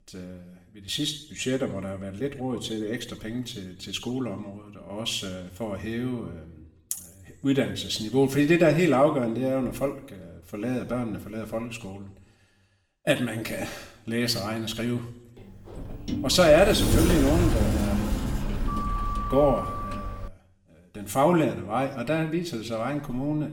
øh, ved de sidste budgetter, hvor der har været lidt råd til det, ekstra penge til, til skoleområdet og også øh, for at hæve. Øh, uddannelsesniveau. Fordi det, der er helt afgørende, det er jo, når folk forlader børnene, forlader folkeskolen, at man kan læse og regne og skrive. Og så er der selvfølgelig nogen, der er, øh, går øh, den faglærte vej, og der viser det sig, at en kommune